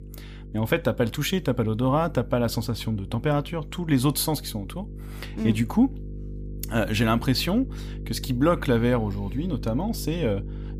Mais en fait, t'as pas le toucher, t'as pas l'odorat, t'as pas la sensation de température, tous les autres sens qui sont autour. Mmh. Et du coup, euh, j'ai l'impression que ce qui bloque la VR aujourd'hui, notamment, c'est euh,